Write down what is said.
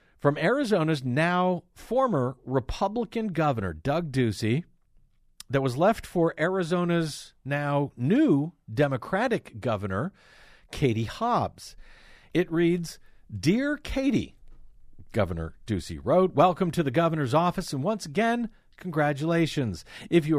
from Arizona's now former Republican governor, Doug Ducey, that was left for Arizona's now new Democratic governor, Katie Hobbs. It reads Dear Katie, Governor Ducey wrote, welcome to the governor's office, and once again, congratulations. If you